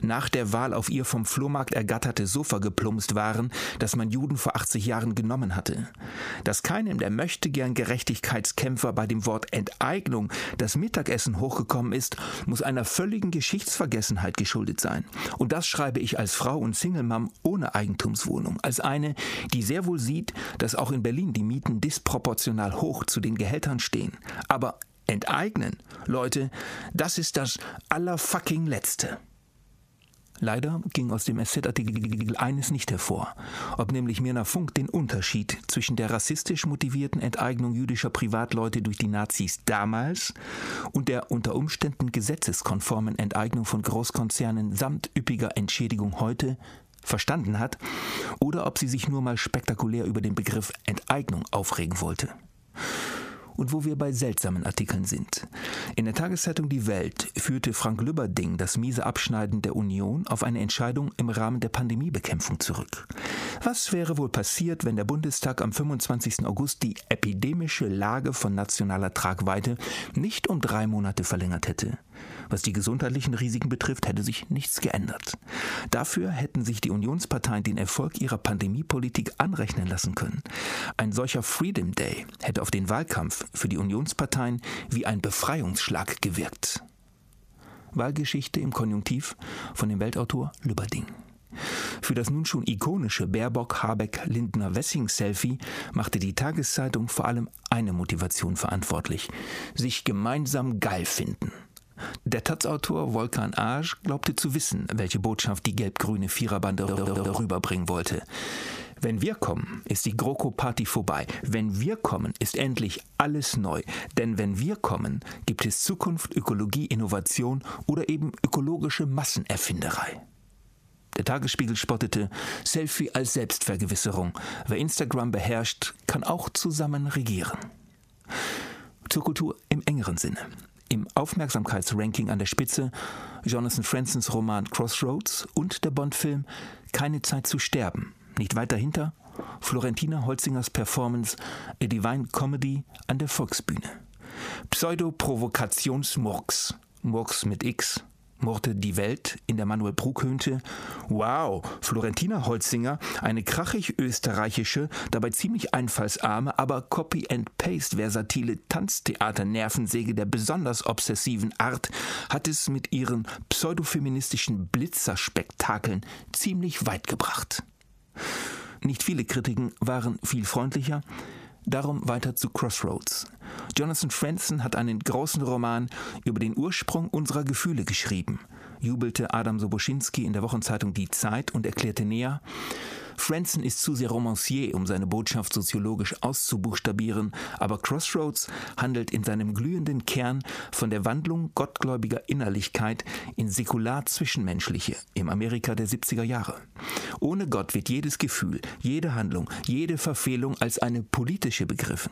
nach der Wahl auf ihr vom Flohmarkt ergatterte Sofa geplumst waren, das man Juden vor 80 Jahren genommen hatte. Dass keinem der Möchtegern-Gerechtigkeitskämpfer bei dem Wort Enteignung das Mittagessen hochgekommen ist, muss einer völligen Geschichtsvergessenheit geschuldet sein. Und das schreibe ich als Frau und Singlemann ohne Eigentumswohnung. Als eine, die sehr wohl sieht, dass auch in Berlin die Mieten disproportional hoch zu den Gehältern stehen. Aber enteignen? Leute, das ist das allerfucking Letzte. Leider ging aus dem Asset Artikel eines nicht hervor, ob nämlich Mirna Funk den Unterschied zwischen der rassistisch motivierten Enteignung jüdischer Privatleute durch die Nazis damals und der unter Umständen gesetzeskonformen Enteignung von Großkonzernen samt üppiger Entschädigung heute verstanden hat, oder ob sie sich nur mal spektakulär über den Begriff Enteignung aufregen wollte. Und wo wir bei seltsamen Artikeln sind. In der Tageszeitung Die Welt führte Frank Lübberding das miese Abschneiden der Union auf eine Entscheidung im Rahmen der Pandemiebekämpfung zurück. Was wäre wohl passiert, wenn der Bundestag am 25. August die epidemische Lage von nationaler Tragweite nicht um drei Monate verlängert hätte? Was die gesundheitlichen Risiken betrifft, hätte sich nichts geändert. Dafür hätten sich die Unionsparteien den Erfolg ihrer Pandemiepolitik anrechnen lassen können. Ein solcher Freedom Day Hätte auf den Wahlkampf für die Unionsparteien wie ein Befreiungsschlag gewirkt. Wahlgeschichte im Konjunktiv von dem Weltautor Lübberding. Für das nun schon ikonische Baerbock-Habeck-Lindner-Wessing-Selfie machte die Tageszeitung vor allem eine Motivation verantwortlich: sich gemeinsam geil finden. Der Taz-Autor Volkan Arsch glaubte zu wissen, welche Botschaft die gelb-grüne Viererbande rüberbringen wollte: Wenn wir kommen, ist die Groko-Party vorbei. Wenn wir kommen, ist endlich alles neu. Denn wenn wir kommen, gibt es Zukunft, Ökologie, Innovation oder eben ökologische Massenerfinderei. Der Tagesspiegel spottete Selfie als Selbstvergewisserung. Wer Instagram beherrscht, kann auch zusammen regieren. Zur Kultur im engeren Sinne. Im Aufmerksamkeitsranking an der Spitze Jonathan Francons Roman Crossroads und der Bond-Film Keine Zeit zu sterben. Nicht weit dahinter. Florentina Holzingers Performance »A Divine Comedy an der Volksbühne«. Pseudo-Provokations-Murks, Murks mit X, murte die Welt in der manuel Bruckhöhnte. Wow, Florentina Holzinger, eine krachig-österreichische, dabei ziemlich einfallsarme, aber copy-and-paste-versatile Tanztheater-Nervensäge der besonders obsessiven Art, hat es mit ihren pseudofeministischen Blitzerspektakeln ziemlich weit gebracht. Nicht viele Kritiken waren viel freundlicher. Darum weiter zu Crossroads. Jonathan Franzen hat einen großen Roman über den Ursprung unserer Gefühle geschrieben, jubelte Adam Soboschinski in der Wochenzeitung Die Zeit und erklärte näher, Franzen ist zu sehr romancier, um seine Botschaft soziologisch auszubuchstabieren, aber Crossroads handelt in seinem glühenden Kern von der Wandlung gottgläubiger Innerlichkeit in säkular Zwischenmenschliche im Amerika der 70er Jahre. Ohne Gott wird jedes Gefühl, jede Handlung, jede Verfehlung als eine politische